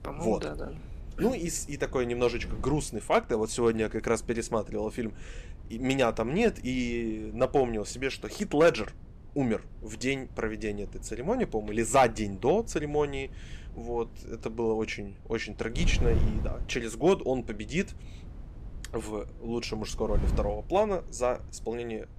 По-моему, вот. да, да. Ну и, и, такой немножечко грустный факт. Я вот сегодня как раз пересматривал фильм и «Меня там нет» и напомнил себе, что Хит Леджер умер в день проведения этой церемонии, по-моему, или за день до церемонии. Вот, это было очень-очень трагично. И да, через год он победит в лучшей мужской роли второго плана за исполнение